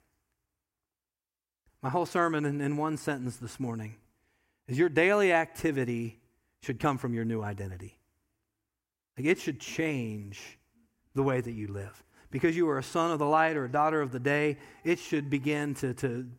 My whole sermon in, in one sentence this morning is your daily activity should come from your new identity. Like it should change the way that you live. Because you are a son of the light or a daughter of the day, it should begin to, to,